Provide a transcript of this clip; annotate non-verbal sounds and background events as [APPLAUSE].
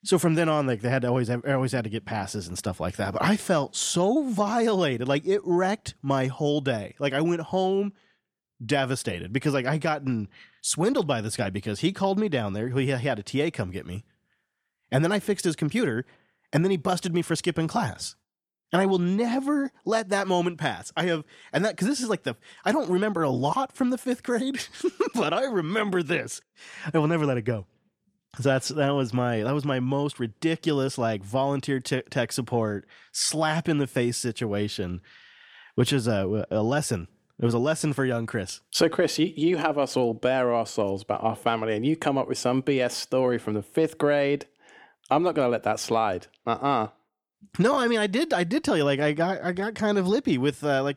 so from then on, like, they had to always, have, always had to get passes and stuff like that. But I felt so violated, like it wrecked my whole day. Like I went home devastated because, like, I gotten swindled by this guy because he called me down there, he had a TA come get me, and then I fixed his computer, and then he busted me for skipping class. And I will never let that moment pass. I have, and that because this is like the, I don't remember a lot from the fifth grade, [LAUGHS] but I remember this. I will never let it go. That's that was my that was my most ridiculous like volunteer t- tech support slap in the face situation, which is a a lesson. It was a lesson for young Chris. So Chris, you, you have us all bare our souls about our family, and you come up with some BS story from the fifth grade. I'm not gonna let that slide. Uh uh-uh. uh No, I mean I did I did tell you like I got I got kind of lippy with uh,